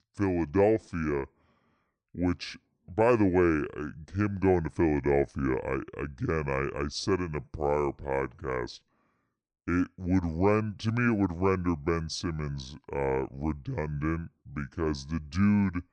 Philadelphia. Which, by the way, him going to Philadelphia, I again I, I said in a prior podcast, it would rend to me it would render Ben Simmons uh, redundant because the dude.